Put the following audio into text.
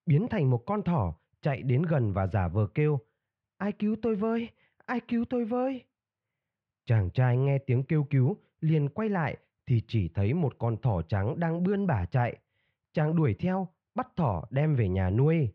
biến thành một con thỏ chạy đến gần và giả vờ kêu Ai cứu tôi với? Ai cứu tôi với? Chàng trai nghe tiếng kêu cứu, liền quay lại thì chỉ thấy một con thỏ trắng đang bươn bả chạy. Chàng đuổi theo, bắt thỏ đem về nhà nuôi.